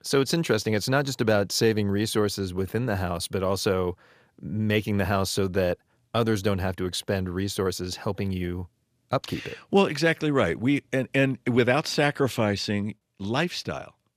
So it's interesting. It's not just about saving resources within the house, but also making the house so that others don't have to expend resources helping you upkeep it. Well, exactly right. We, and, and without sacrificing lifestyle.